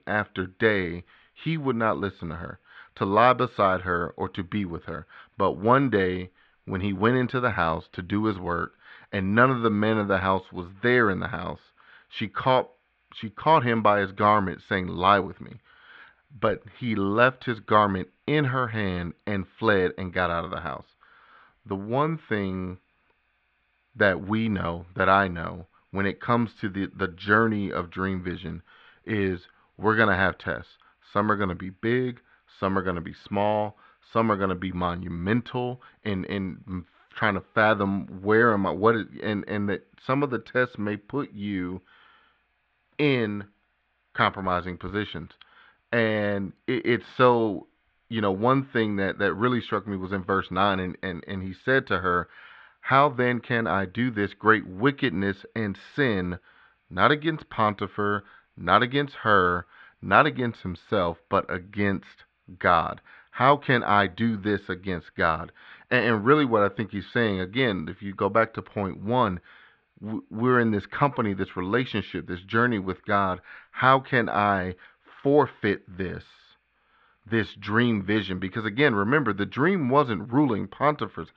after day, he would not listen to her to lie beside her or to be with her but one day when he went into the house to do his work and none of the men of the house was there in the house she caught she caught him by his garment saying lie with me but he left his garment in her hand and fled and got out of the house the one thing that we know that i know when it comes to the the journey of dream vision is we're going to have tests some are going to be big some are going to be small. Some are going to be monumental. In in trying to fathom where am I? What is, and and that some of the tests may put you in compromising positions. And it, it's so you know one thing that, that really struck me was in verse nine, and and and he said to her, "How then can I do this great wickedness and sin, not against Pontifer, not against her, not against himself, but against?" God, how can I do this against God? And really, what I think he's saying again—if you go back to point one—we're in this company, this relationship, this journey with God. How can I forfeit this, this dream vision? Because again, remember, the dream wasn't ruling Pontifer's